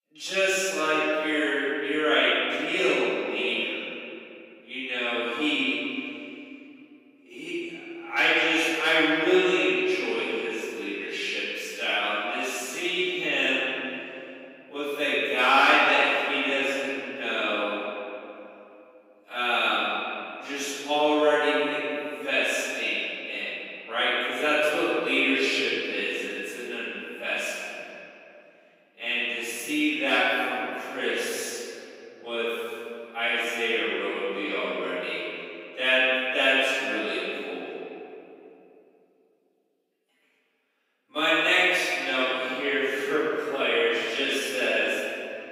just like your your ideal leader, you know. He he, I just I really enjoy his leadership style, and to see him with a guy that he doesn't know, um, just already investing in, right? Because that's what leadership is. It's an investment, and to see that from Chris. With Isaiah Roby already, that that's really cool. My next note here for players just says